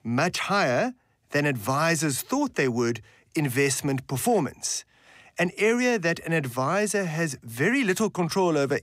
much higher than advisors thought they would investment performance, an area that an advisor has very little control over,